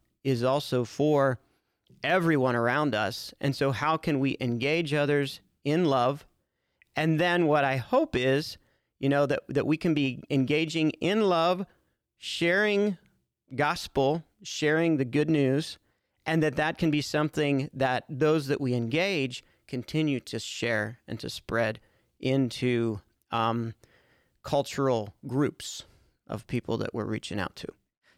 is also for everyone around us. And so how can we engage others in love? And then what I hope is, you know that, that we can be engaging in love, sharing gospel, sharing the good news, and that that can be something that those that we engage continue to share and to spread into, um, Cultural groups of people that we're reaching out to.